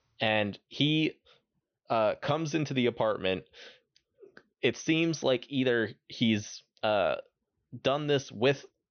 and he uh, comes into the apartment. It seems like either he's uh, done this with